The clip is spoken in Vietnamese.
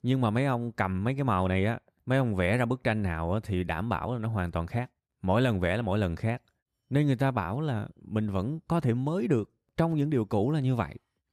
Nhưng mà mấy ông cầm mấy cái màu này á, mấy ông vẽ ra bức tranh nào á, thì đảm bảo là nó hoàn toàn khác. Mỗi lần vẽ là mỗi lần khác. Nên người ta bảo là mình vẫn có thể mới được trong những điều cũ là như vậy.